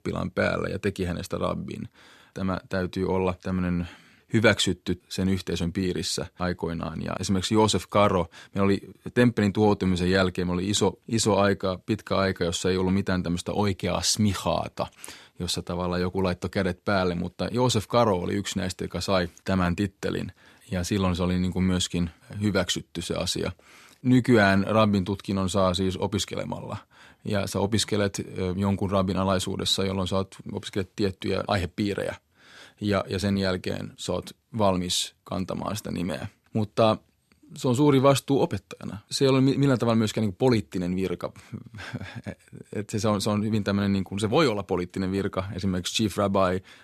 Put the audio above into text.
päälle ja teki hänestä rabbin. Tämä täytyy olla tämmöinen hyväksytty sen yhteisön piirissä aikoinaan. Ja esimerkiksi Josef Karo, me oli temppelin tuotumisen jälkeen, oli iso, iso aika, pitkä aika, jossa ei ollut mitään tämmöistä oikeaa smihaata jossa tavalla joku laitto kädet päälle, mutta Joosef Karo oli yksi näistä, joka sai tämän tittelin ja silloin se oli niin kuin myöskin hyväksytty se asia. Nykyään rabbin tutkinnon saa siis opiskelemalla ja sä opiskelet jonkun rabbin alaisuudessa, jolloin sä oot opiskelet tiettyjä aihepiirejä ja, ja sen jälkeen sä oot valmis kantamaan sitä nimeä. Mutta se on suuri vastuu opettajana. Se ei ole millään tavalla myöskään niin kuin poliittinen virka. että se, on, se, on hyvin niin kuin, se voi olla poliittinen virka. Esimerkiksi chief rabbi